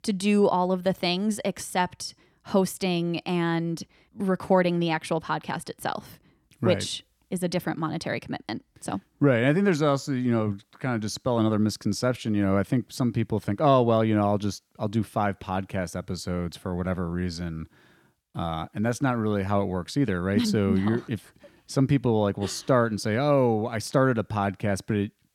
to do all of the things except hosting and recording the actual podcast itself, right. which is a different monetary commitment. So Right. And I think there's also, you know, kind of to dispel another misconception, you know. I think some people think, Oh, well, you know, I'll just I'll do five podcast episodes for whatever reason. Uh, and that's not really how it works either, right? no. So you if some people like will start and say, Oh, I started a podcast but it